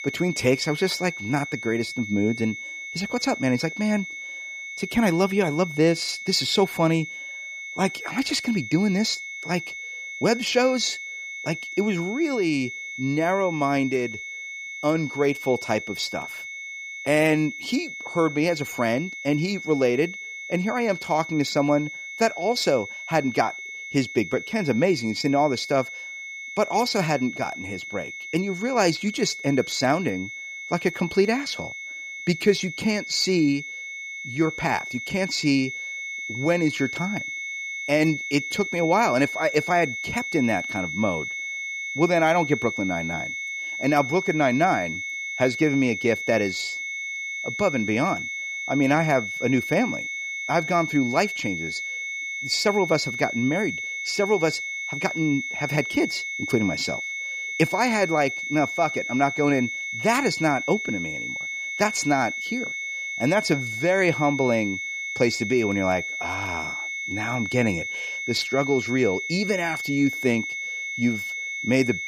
between takes, I was just like not the greatest of moods. And he's like, "What's up, man?" He's like, "Man," I said can "I love you. I love this. This is so funny. Like, am I just gonna be doing this? Like web shows? Like it was really narrow minded." Ungrateful type of stuff. And he heard me as a friend and he related. And here I am talking to someone that also hadn't got his big break. Ken's amazing. He's in all this stuff, but also hadn't gotten his break. And you realize you just end up sounding like a complete asshole because you can't see your path. You can't see when is your time. And it took me a while. And if I if I had kept in that kind of mode, well, then I don't get Brooklyn 99 and now Brooklyn 99 has given me a gift that is above and beyond. I mean, I have a new family. I've gone through life changes. Several of us have gotten married. Several of us have gotten have had kids, including myself. If I had like, no, fuck it, I'm not going in, that is not open to me anymore. That's not here. And that's a very humbling place to be when you're like, ah, now I'm getting it. The struggle's real. Even after you think you've Made the